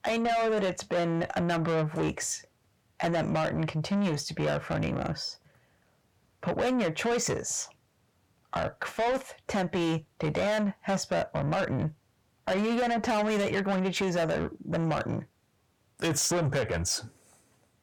I know that it's been a number of weeks and that Martin continues to be our phronimos. But when your choices are Kfoth, Tempe, Dedan, Hespa, or Martin, are you going to tell me that you're going to choose other than Martin? It's Slim Pickens.